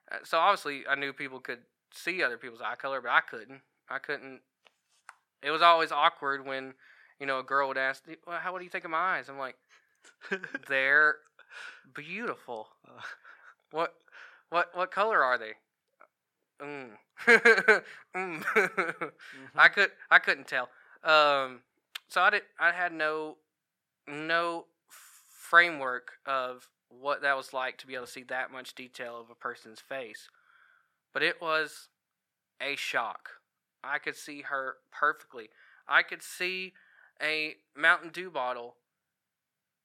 so obviously i knew people could see other people's eye color but i couldn't i couldn't it was always awkward when you know a girl would ask well, how what do you think of my eyes i'm like they're beautiful what what what color are they Mm. mm. mm-hmm. I could I couldn't tell, um so I did I had no no framework of what that was like to be able to see that much detail of a person's face, but it was a shock. I could see her perfectly. I could see a Mountain Dew bottle